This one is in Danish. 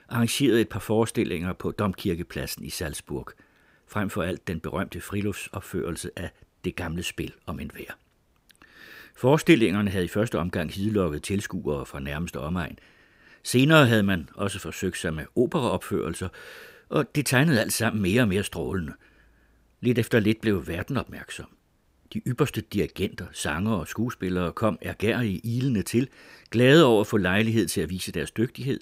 arrangeret et par forestillinger på Domkirkepladsen i Salzburg. Frem for alt den berømte friluftsopførelse af det gamle spil om en vær. Forestillingerne havde i første omgang hidlokket tilskuere fra nærmeste omegn. Senere havde man også forsøgt sig med operaopførelser, og det tegnede alt sammen mere og mere strålende. Lidt efter lidt blev verden opmærksom. De ypperste dirigenter, sanger og skuespillere kom ergær i ilene til, glade over at få lejlighed til at vise deres dygtighed,